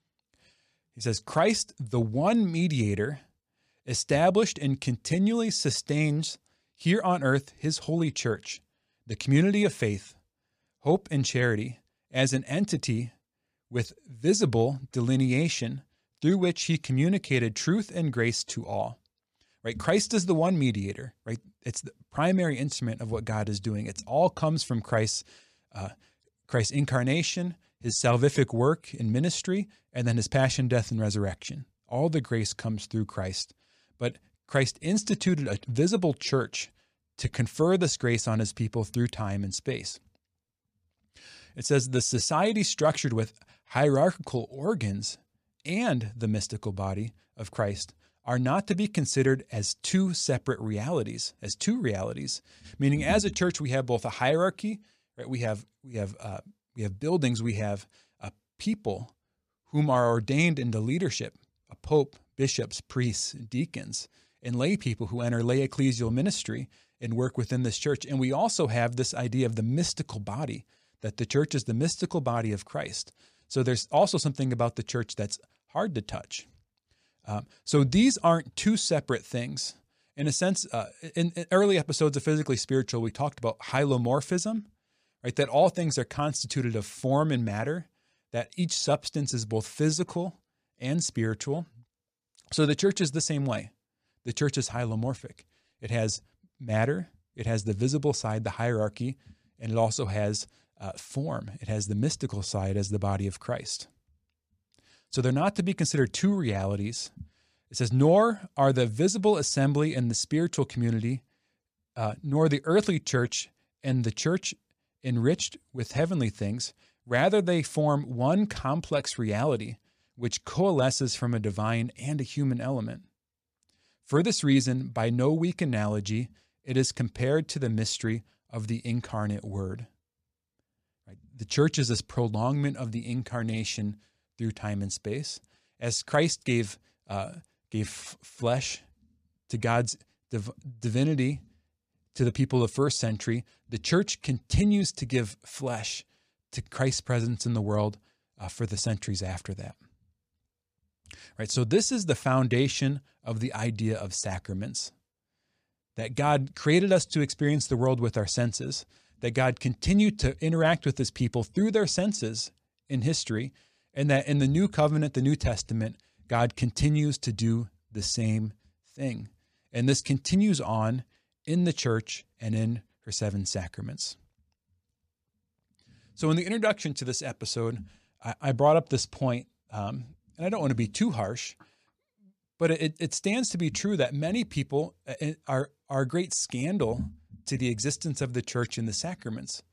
He says Christ, the one mediator, established and continually sustains here on earth his holy church, the community of faith, hope, and charity, as an entity with visible delineation through which he communicated truth and grace to all. Right? Christ is the one mediator, right? It's the primary instrument of what God is doing. It all comes from Christ's uh, Christ's incarnation, his salvific work in ministry, and then his passion, death, and resurrection. All the grace comes through Christ. But Christ instituted a visible church to confer this grace on his people through time and space. It says the society structured with hierarchical organs and the mystical body of Christ are not to be considered as two separate realities as two realities meaning as a church we have both a hierarchy right we have we have, uh, we have buildings we have a people whom are ordained into leadership a pope bishops priests deacons and lay people who enter lay ecclesial ministry and work within this church and we also have this idea of the mystical body that the church is the mystical body of christ so there's also something about the church that's hard to touch um, so, these aren't two separate things. In a sense, uh, in, in early episodes of Physically Spiritual, we talked about hylomorphism, right? That all things are constituted of form and matter, that each substance is both physical and spiritual. So, the church is the same way. The church is hylomorphic. It has matter, it has the visible side, the hierarchy, and it also has uh, form, it has the mystical side as the body of Christ. So they're not to be considered two realities. It says, nor are the visible assembly and the spiritual community, uh, nor the earthly church and the church enriched with heavenly things. Rather, they form one complex reality which coalesces from a divine and a human element. For this reason, by no weak analogy, it is compared to the mystery of the incarnate word. Right? The church is this prolongment of the incarnation through time and space as christ gave, uh, gave f- flesh to god's div- divinity to the people of the first century the church continues to give flesh to christ's presence in the world uh, for the centuries after that All right so this is the foundation of the idea of sacraments that god created us to experience the world with our senses that god continued to interact with his people through their senses in history and that in the New Covenant, the New Testament, God continues to do the same thing. And this continues on in the church and in her seven sacraments. So, in the introduction to this episode, I brought up this point, um, and I don't want to be too harsh, but it, it stands to be true that many people are, are a great scandal to the existence of the church in the sacraments